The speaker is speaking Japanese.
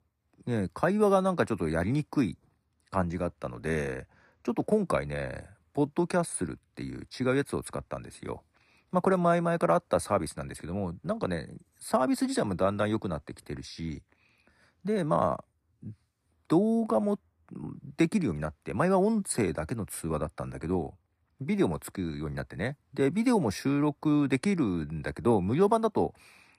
、ね、会話がなんかちょっとやりにくい感じがあったので、ちょっと今回ね、p o d c a s t ルっていう違うやつを使ったんですよ。まあこれは前々からあったサービスなんですけども、なんかね、サービス自体もだんだん良くなってきてるし、で、まあ、動画もできるようになって、前は音声だけの通話だったんだけど、ビデオも付くようになってね。で、ビデオも収録できるんだけど、無料版だと